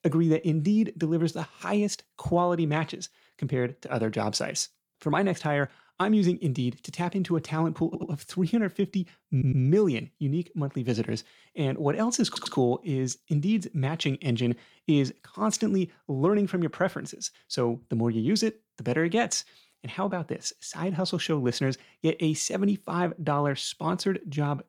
agree that Indeed delivers the highest quality matches compared to other job sites. For my next hire, I'm using Indeed to tap into a talent pool of 350 million unique monthly visitors. And what else is cool is Indeed's matching engine is constantly learning from your preferences. So the more you use it, the better it gets. And how about this? Side hustle show listeners get a $75 sponsored job